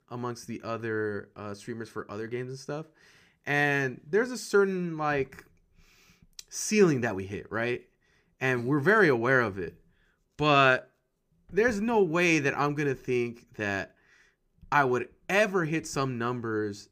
amongst the other uh, streamers for other games and stuff and there's a certain like ceiling that we hit right and we're very aware of it but there's no way that I'm going to think that I would ever hit some numbers